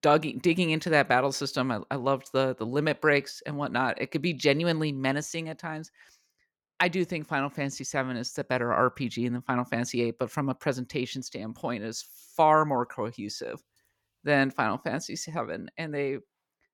Dugging, digging into that battle system I, I loved the the limit breaks and whatnot it could be genuinely menacing at times i do think final fantasy 7 is the better rpg than final fantasy 8 but from a presentation standpoint it is far more cohesive than final fantasy 7 and they